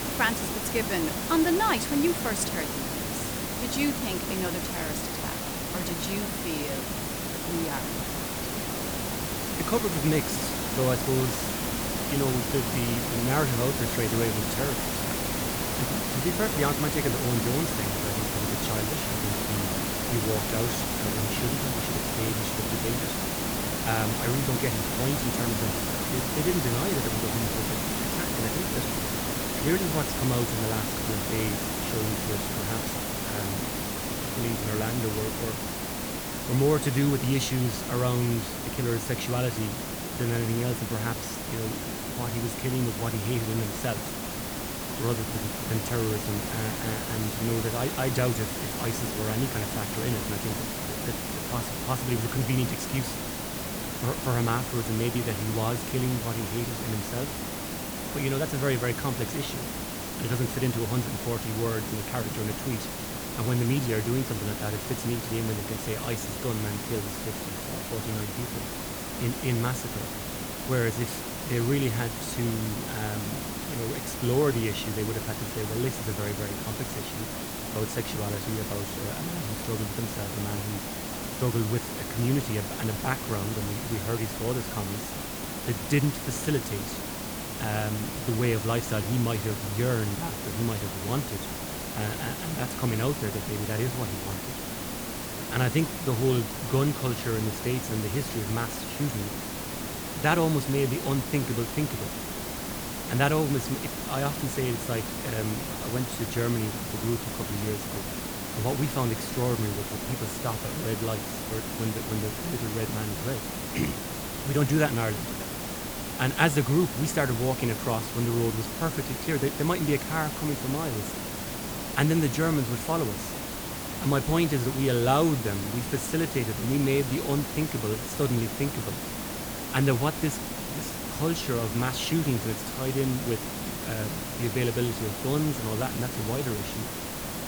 Francis Fitzgibbon. On the night when you first heard the news, did you think another terrorist attack, or did you feel? We are being targeted. The coverage was mixed, so I suppose you know the, the the narrative out there straight away was terrorist attack. And to, to be perfectly honest, my take on the Owen Jones thing is I think it was a bit childish. I think he, he walked out uh, when he shouldn't have, he should have stayed, he should have debated. Um, I really don't get his point in terms of they, they didn't deny that it was a homophobic attack. And I think that clearly what's come out in the last couple of days shows that perhaps um, the killings in Orlando were. were were more to do with the issues around the killer's sexuality than anything else, and perhaps you know what he was killing was what he hated in himself, rather than than terrorism. Uh, uh, and you know that I, I doubt if, if ISIS were any kind of factor in it, and I think that possibly possibly was a convenient excuse for for him afterwards, and maybe that he was killing what he hated in himself. But you know that's a very very complex issue, and it doesn't fit into 140 words and a character and a tweet. And when the media are doing something like that, it fits neatly in when they can say ISIS gunman kills fifty or forty-nine people, in, in massacre. Whereas if they really had to, um, you know, explore the issue, they would have had to say, well, this is a very very complex issue about sexuality, about a, a man who struggled with himself, a man who struggled with a community and a background, and we we heard his father's comments that didn't facilitate um, the way of lifestyle he might have yearned after, he might have wanted. And, and that's coming out there that maybe that is what he wanted, and I think the whole gun culture in the states and the history of mass shooting that almost made the unthinkable thinkable, and that almost it, I often say it's like um, I went to Germany with a group a couple of years ago, and what we found extraordinary was what people stop at red lights for when the when the, the little red man is red. we don't do that in Ireland, and as a group we started walking across when the road was perfectly clear. There, there mightn't be a car coming for miles and then the germans would follow us. and my point is that we allowed them, we facilitated them, we made the unthinkable suddenly thinkable. and that what this, this culture of mass shootings and it's tied in with uh, the availability of guns and all that, and that's a wider issue,